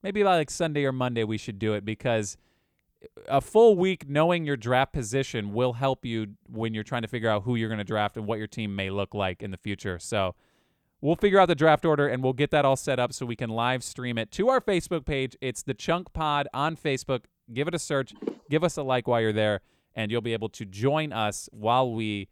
Maybe by like Sunday or Monday we should do it because a full week knowing your draft position will help you when you're trying to figure out who you're going to draft and what your team may look like in the future. So we'll figure out the draft order and we'll get that all set up so we can live stream it to our Facebook page it's the chunk pod on facebook give it a search give us a like while you're there and you'll be able to join us while we